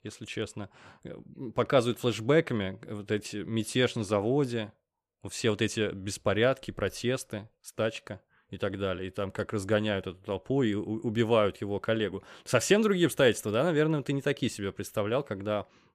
если честно, показывают флешбэками вот эти мятеж на заводе, все вот эти беспорядки, протесты, стачка. И так далее, и там как разгоняют эту толпу и убивают его коллегу. Совсем другие обстоятельства, да, наверное, ты не такие себе представлял, когда